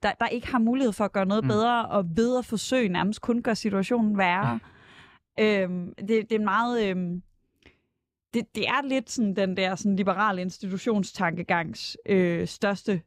der, der ikke har mulighed for at gøre noget mm. bedre og videre forsøge forsøg nærmest kun gør situationen værre. Ja. Øhm, det, det er meget. Øh, det, det, er lidt sådan den der sådan liberale institutionstankegangs øh, største,